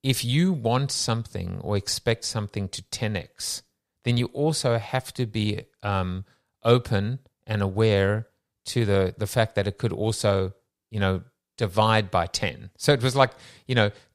if you want something or expect something to ten x, then you also have to be um, open. And aware to the, the fact that it could also, you know, divide by 10. So it was like, you know,